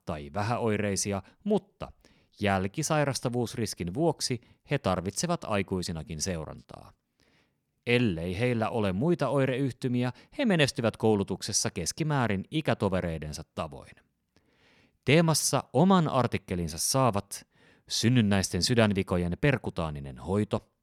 tai vähäoireisia, mutta jälkisairastavuusriskin vuoksi he tarvitsevat aikuisinakin seurantaa. Ellei heillä ole muita oireyhtymiä, he menestyvät koulutuksessa keskimäärin ikätovereidensa tavoin. Teemassa oman artikkelinsa saavat Synnynnäisten sydänvikojen perkutaaninen hoito,